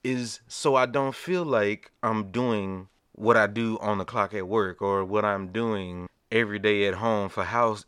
is so I don't feel like I'm doing what I do on the clock at work or what I'm doing every day at home for house